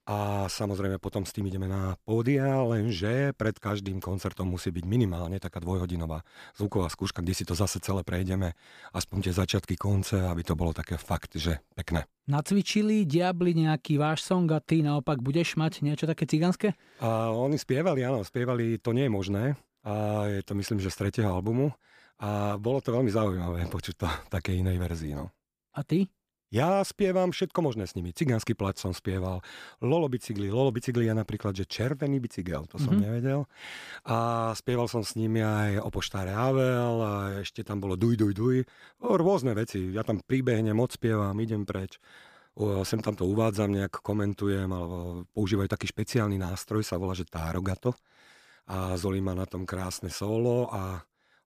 A samozrejme potom s tým ideme na pódia, lenže pred každým koncertom musí byť minimálne taká dvojhodinová zvuková skúška, kde si to zase celé prejdeme, aspoň tie začiatky konce, aby to bolo také fakt, že pekné. Nacvičili diabli nejaký váš song a ty naopak budeš mať niečo také ciganské? oni spievali, áno, spievali, to nie je možné, a je to myslím, že z tretieho albumu a bolo to veľmi zaujímavé počuť to také inej verzii. No. A ty? Ja spievam všetko možné s nimi. Cigánsky plač som spieval, Lolo bicykli, Lolo bicykli je napríklad, že červený bicykel, to mm-hmm. som nevedel a spieval som s nimi aj poštare Avel a ešte tam bolo Duj Duj Duj, o, rôzne veci, ja tam príbehnem, spievam, idem preč, o, sem tam to uvádzam nejak, komentujem, alebo používajú taký špeciálny nástroj, sa volá, že tárogato a Zoli má na tom krásne solo a